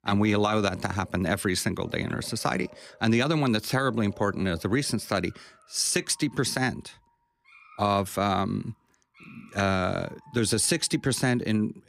And we allow that to happen every single day in our society. And the other one that's terribly important is a recent study 60% of. Um, uh, there's a 60% in